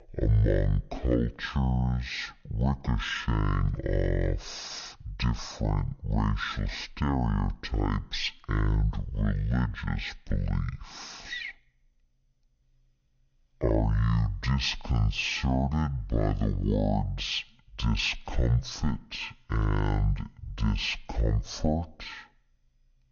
among cultures, ricocheting off different racial stereotypes and religious beliefs. Are you disconcerted by the words discomfort and discomfort?